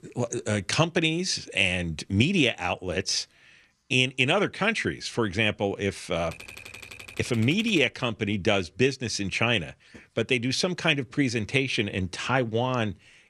uh, uh, companies and media outlets in, in other countries. For example, if uh, if a media company does business in China, but they do some kind of presentation and Taiwan